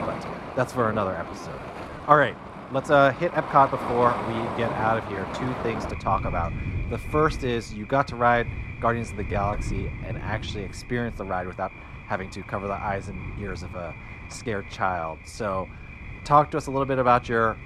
but that's for another episode. All right, let's uh, hit Epcot before we get out of here. Two things to talk about. The first is you got to ride Guardians of the Galaxy and actually experience the ride without having to cover the eyes and ears of a scared child. So, talk to us a little bit about your